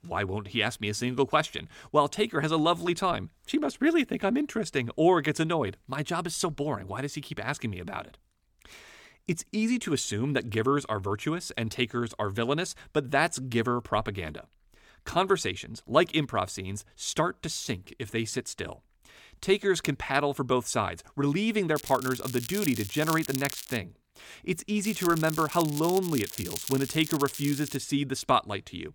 Why won't he ask me a single question? While well, taker has a lovely time. She must really think I'm interesting. Or gets annoyed. My job is so boring. Why does he keep asking me about it? It's easy to assume that givers are virtuous and takers are villainous, but that's giver propaganda. Conversations, like improv scenes, start to sink if they sit still. Takers can paddle for both sides, relieving their partners of the duty to generate the next thing. It's easy to remember how lonely it feels when a taker refuses to cede the spotlight to you.